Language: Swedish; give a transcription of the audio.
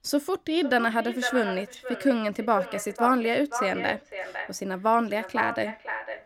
Så fort riddarna hade försvunnit fick kungen tillbaka sitt vanliga utseende och sina vanliga kläder.